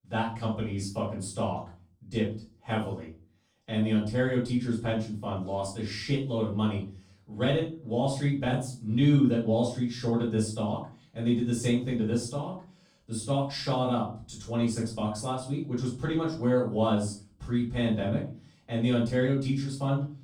that company's fucking stock dipped heavily. And the Ontario Teachers Pension Fund lost a shitload of money. Reddit, Wall Street bets knew that Wall Street shorted this stock, and they did the same thing to this stock. The stock shot up to twenty-six bucks last week, which was pretty much where it was pre-pandemic. And the Ontario Teachers Fund